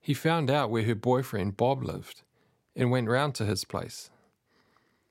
He found out where her boyfriend Bob lived and went round to his place.